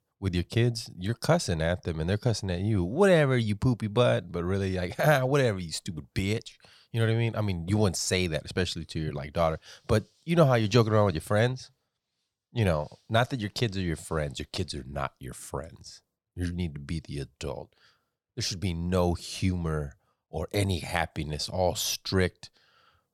with your kids you're cussing at them and they're cussing at you whatever you poopy butt but really like ha, whatever you stupid bitch you know what i mean i mean you wouldn't say that especially to your like daughter but you know how you're joking around with your friends you know not that your kids are your friends your kids are not your friends you need to be the adult there should be no humor or any happiness all strict